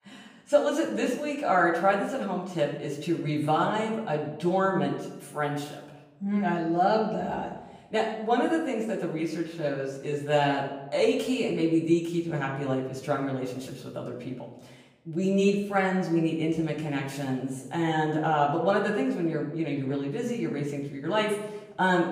So listen, this week our try this at home tip is to revive a dormant friendship. Mm, I love that. Now one of the things that the research shows is that a key and maybe the key to a happy life is strong relationships with other people. We need friends, we need intimate connections. And, uh, but one of the things when you're, you know, you're really busy, you're racing through your life, um,